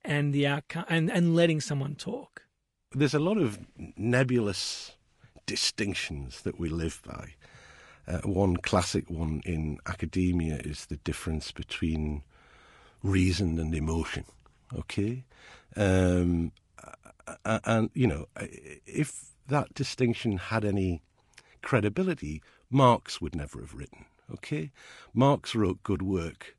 and the outcome and, and letting someone talk? There's a lot of nebulous. Distinctions that we live by. Uh, one classic one in academia is the difference between reason and emotion. Okay. Um, and, you know, if that distinction had any credibility, Marx would never have written. Okay. Marx wrote good work,